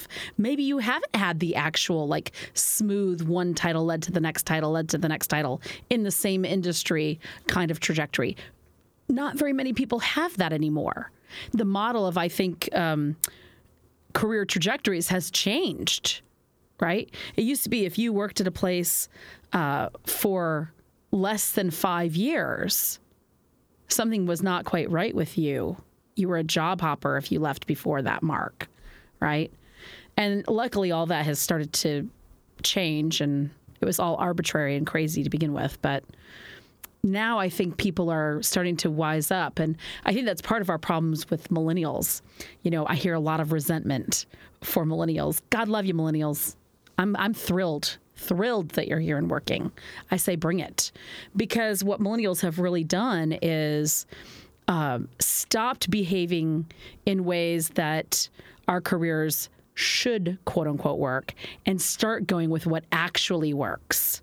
maybe you haven't had the actual like smooth one title led to the next title led to the next title in the same industry kind of trajectory not very many people have that anymore the model of i think um, career trajectories has changed right it used to be if you worked at a place uh, for less than five years something was not quite right with you you were a job hopper if you left before that mark right and luckily all that has started to change and it was all arbitrary and crazy to begin with but now, I think people are starting to wise up. And I think that's part of our problems with millennials. You know, I hear a lot of resentment for millennials. God love you, millennials. I'm, I'm thrilled, thrilled that you're here and working. I say, bring it. Because what millennials have really done is uh, stopped behaving in ways that our careers should, quote unquote, work and start going with what actually works.